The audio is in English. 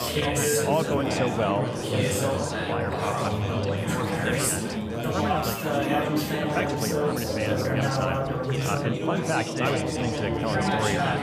And it was all going so well until a supplier problem led to him being banned. Permanently, effectively, a permanent ban from Amazon. Uh, and fun fact as I was listening to Kellen's story